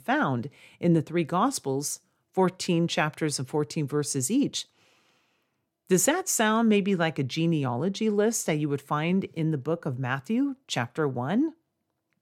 found in the three Gospels, 14 chapters and 14 verses each. Does that sound maybe like a genealogy list that you would find in the book of Matthew, chapter 1?